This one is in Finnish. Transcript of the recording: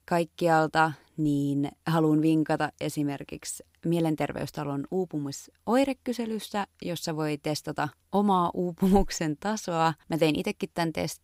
kaikkialta, niin haluan vinkata esimerkiksi Mielenterveystalon uupumusoirekyselyssä, jossa voi testata omaa uupumuksen tasoa. Mä tein itsekin tämän